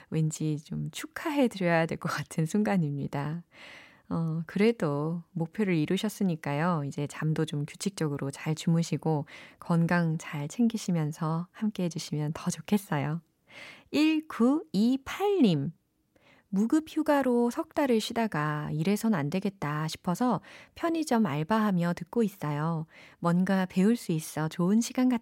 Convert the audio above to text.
왠지 좀 축하해드려야 될것 같은 순간입니다. 어 그래도 목표를 이루셨으니까요. 이제 잠도 좀 규칙적으로 잘 주무시고, 건강 잘 챙기시면서 함께 해주시면 더 좋겠어요. 1928님. 무급 휴가로 석 달을 쉬다가 이래선 안 되겠다 싶어서 편의점 알바하며 듣고 있어요. 뭔가 배울 수 있어 좋은 시간